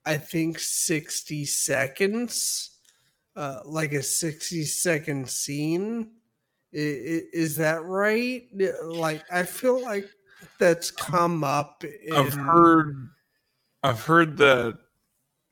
i think 60 seconds uh, like a 60 second scene is that right? Like, I feel like that's come up. In... I've heard, I've heard that